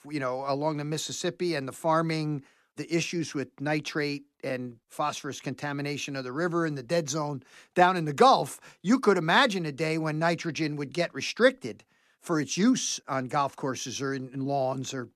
you know, along the Mississippi and the farming, the issues with nitrate and phosphorus contamination of the river and the dead zone down in the Gulf. You could imagine a day when nitrogen would get restricted for its use on golf courses or in, in lawns or